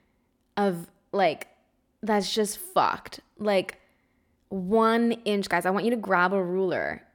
of like that's just fucked. like, 1 inch guys i want you to grab a ruler